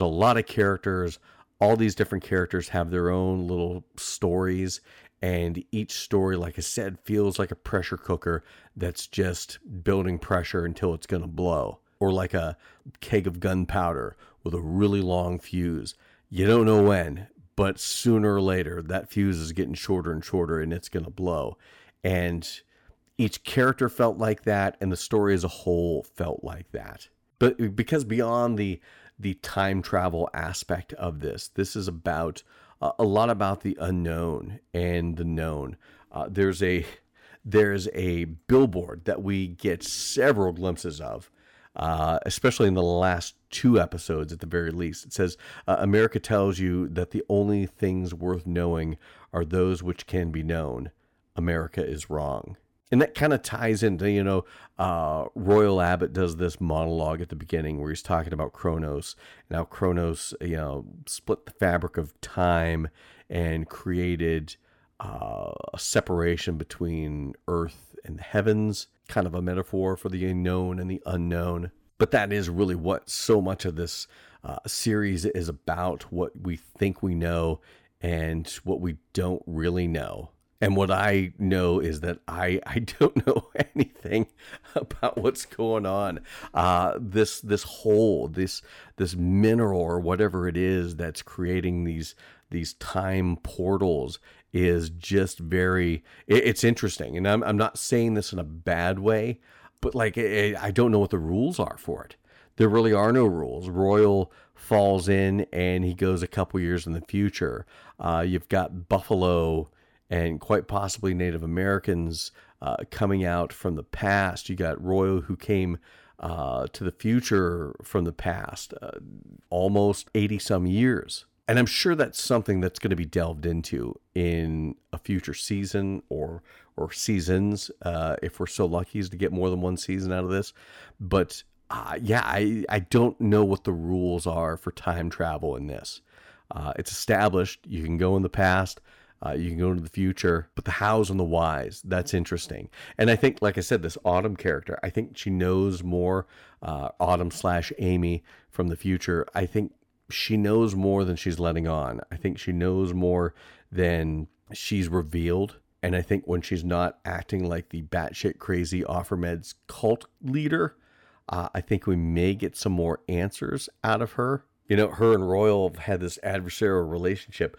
a lot of characters. All these different characters have their own little stories. And each story, like I said, feels like a pressure cooker that's just building pressure until it's going to blow. Or like a keg of gunpowder with a really long fuse. You don't know when, but sooner or later, that fuse is getting shorter and shorter and it's going to blow. And. Each character felt like that, and the story as a whole felt like that. But because beyond the the time travel aspect of this, this is about uh, a lot about the unknown and the known. Uh, there's a there's a billboard that we get several glimpses of, uh, especially in the last two episodes. At the very least, it says, uh, "America tells you that the only things worth knowing are those which can be known. America is wrong." And that kind of ties into, you know, uh, Royal Abbott does this monologue at the beginning where he's talking about Kronos and how Kronos, you know, split the fabric of time and created uh, a separation between earth and the heavens. Kind of a metaphor for the unknown and the unknown. But that is really what so much of this uh, series is about what we think we know and what we don't really know. And what I know is that I, I don't know anything about what's going on. Uh, this this hole, this this mineral or whatever it is that's creating these these time portals is just very. It, it's interesting, and I'm I'm not saying this in a bad way, but like I don't know what the rules are for it. There really are no rules. Royal falls in and he goes a couple years in the future. Uh, you've got Buffalo. And quite possibly Native Americans uh, coming out from the past. You got Royal who came uh, to the future from the past uh, almost 80 some years. And I'm sure that's something that's gonna be delved into in a future season or or seasons uh, if we're so lucky as to get more than one season out of this. But uh, yeah, I, I don't know what the rules are for time travel in this. Uh, it's established, you can go in the past. Uh, you can go into the future, but the hows and the whys, that's interesting. And I think, like I said, this Autumn character, I think she knows more. Uh, Autumn slash Amy from the future, I think she knows more than she's letting on. I think she knows more than she's revealed. And I think when she's not acting like the batshit crazy Offermed's cult leader, uh, I think we may get some more answers out of her. You know, her and Royal have had this adversarial relationship